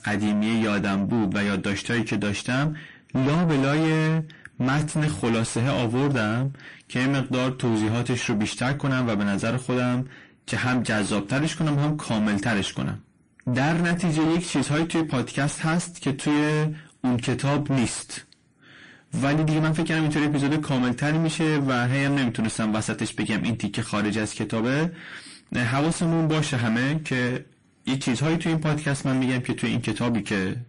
قدیمی یادم بود و یادداشتهایی که داشتم لا به لای متن خلاصه آوردم که این مقدار توضیحاتش رو بیشتر کنم و به نظر خودم هم جذابترش کنم هم کاملترش کنم در نتیجه یک چیزهایی توی پادکست هست که توی اون کتاب نیست ولی دیگه من فکر کردم اینطوری اپیزود کاملتر میشه و هی هم نمیتونستم وسطش بگم این تیکه خارج از کتابه حواسمون باشه همه که یه چیزهایی توی این پادکست من میگم که توی این کتابی